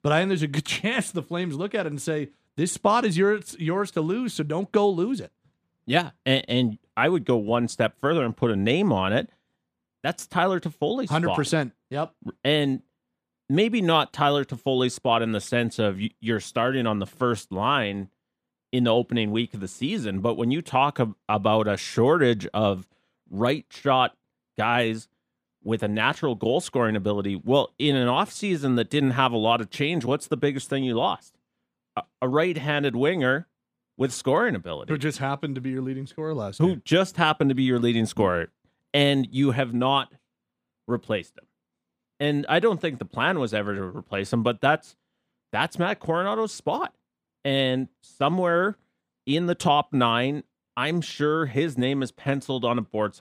but i think there's a good chance the flames look at it and say this spot is yours yours to lose so don't go lose it yeah and, and i would go one step further and put a name on it that's Tyler Toffoli's 100%. spot, hundred percent. Yep, and maybe not Tyler Toffoli's spot in the sense of you're starting on the first line in the opening week of the season. But when you talk about a shortage of right shot guys with a natural goal scoring ability, well, in an off season that didn't have a lot of change, what's the biggest thing you lost? A right handed winger with scoring ability who just happened to be your leading scorer last year. Who game. just happened to be your leading scorer. And you have not replaced him, and I don't think the plan was ever to replace him, but that's that's Matt Coronado's spot, and somewhere in the top nine, I'm sure his name is penciled on a board